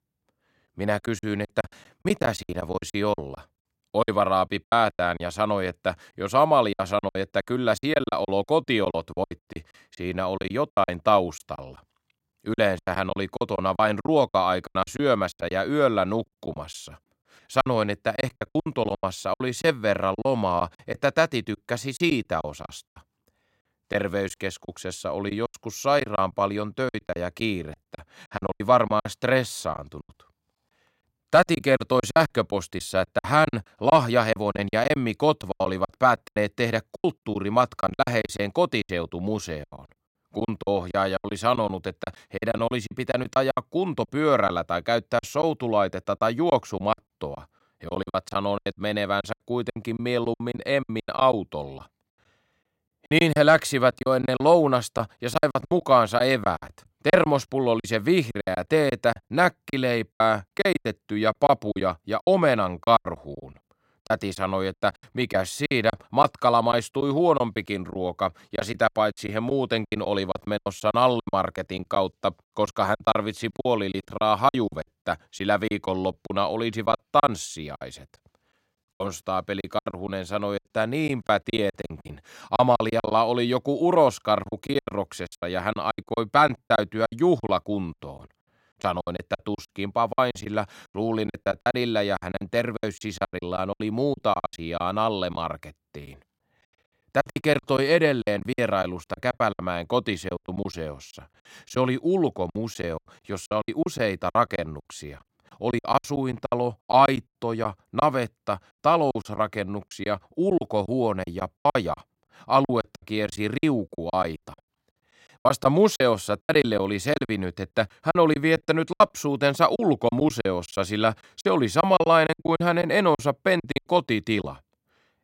Minä kysyin, että mitä siinä voisi olla. Oivaraapi päätään ja sanoi, että jos Amalia sanoi, että kyllä siellä olo kotiolot voitti, siinä oli jotain taustalla. Yleensä hän oli kotona vain ruoka-aikana syömässä ja yöllä nukkumassa. Sanoin, että ehkä kuntolomassa oli sen verran lomaa, että täti tykkäsi siitä osasta. Terveyskeskuksessa oli joskus sairaan paljon töitä ja kiirettä. Hän oli varmaan stressaantunut. Täti kertoi sähköpostissa, että hän, Lahjahevonen ja Emmi Kotva olivat päättäneet tehdä kulttuurimatkan läheiseen kotiseutumuseoon. Kunto-ohjaaja oli sanonut, että heidän olisi pitänyt ajaa kuntopyörällä tai käyttää soutulaitetta tai juoksumattoa. He olivat sanoneet menevänsä kuitenkin mieluummin Emmin autolla. Niin he läksivät jo ennen lounasta ja saivat mukaansa eväät. Termospullo oli se vihreää teetä, näkkileipää, keitettyjä papuja ja omenan karhuun. Täti sanoi, että mikä siinä, matkalla maistui huonompikin ruoka, ja sitä paitsi he muutenkin olivat menossa nallemarketin kautta, koska hän tarvitsi puoli litraa hajuvettä, sillä viikonloppuna olisivat tanssiaiset. peli Karhunen sanoi, että niinpä tietenkin. Amalialla oli joku uroskarhu kierroksessa ja hän aikoi pänttäytyä juhlakuntoon. Sanoin, että tuskinpa vain, sillä luulin, että tädillä ja hänen terveyssisarillaan oli muuta asiaa alle markettiin. Täti kertoi edelleen vierailusta Käpälämään kotiseutumuseossa. Se oli ulkomuseo, jossa oli useita rakennuksia. Oli asuintalo, aittoja, navetta, talousrakennuksia, ulkohuone ja paja. Aluetta kiersi riukuaita. Vasta museossa tädille oli selvinnyt, että hän oli viettänyt lapsuutensa ulkomuseossa, sillä se oli samanlainen kuin hänen enonsa pentin kotitila.